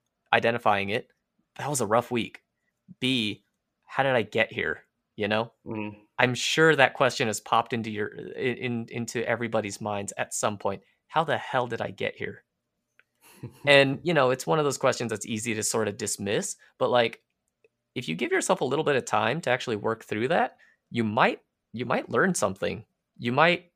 identifying it that was a rough week B how did i get here you know mm-hmm. i'm sure that question has popped into your in into everybody's minds at some point how the hell did i get here and you know it's one of those questions that's easy to sort of dismiss but like if you give yourself a little bit of time to actually work through that you might you might learn something you might